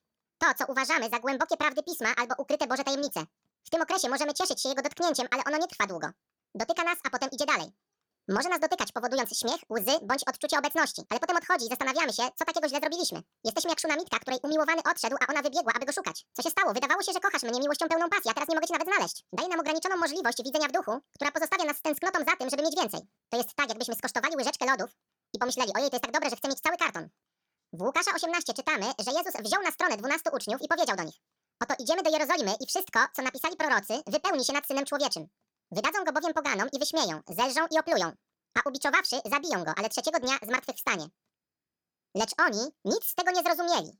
to, co uważamy za głębokie prawdy pisma, albo ukryte Boże tajemnice. W tym okresie możemy cieszyć się jego dotknięciem, ale ono nie trwa długo dotyka nas, a potem idzie dalej może nas dotykać, powodując śmiech, łzy bądź odczucie obecności, ale potem odchodzi i zastanawiamy się, co takiego źle zrobiliśmy. Jesteśmy jak szunamitka, której umiłowany odszedł, a ona wybiegła, aby go szukać. Co się stało? Wydawało się, że kochasz mnie miłością pełną pasji, a teraz nie mogę cię nawet znaleźć. Daje nam ograniczoną możliwość widzenia w duchu, która pozostawia nas z tęsknotą za tym, żeby mieć więcej. To jest tak, jakbyśmy skosztowali łyżeczkę lodów, i pomyśleli: o jej, to jest tak dobre, że chce mieć cały karton. W Łukasza 18 czytamy, że Jezus wziął na stronę dwunastu uczniów i powiedział do nich: Oto idziemy do Jerozolimy i wszystko, co napisali prorocy, wypełni się nad Synem człowieczym. Wydadzą go bowiem poganom i wyśmieją, zelżą i oplują. A ubiczowawszy zabiją go, ale trzeciego dnia z martwych wstanie. Lecz oni nic z tego nie zrozumieli,